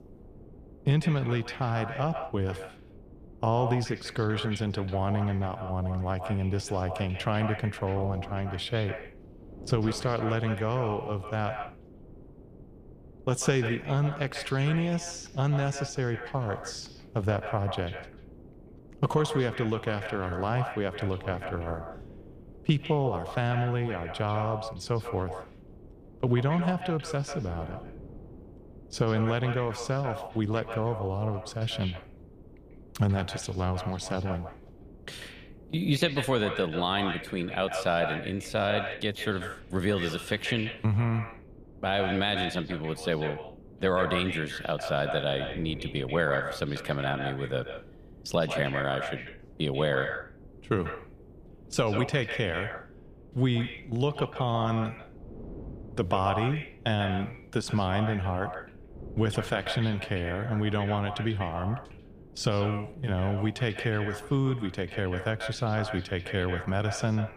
intimately tied up with. All these excursions into wanting and not wanting, liking and disliking, trying to control and trying to shape. So we start letting go of that, let's say the un- extraneous, unnecessary parts of that project. Of course, we have to look after our life, we have to look after our people, our family, our jobs, and so forth, but we don't have to obsess about it. So in letting go of self, we let go of a lot of obsession. Mm-hmm and that just allows more settling you said before that the line between outside and inside gets sort of revealed as a fiction mm-hmm. i would imagine some people would say well there are dangers outside that i need to be aware of somebody's coming at me with a sledgehammer i should be aware true so we take care we look upon the body and this mind and heart with affection and care and we don't want it to be harmed so, you know, we take care with food, we take care with exercise, we take care with medicine.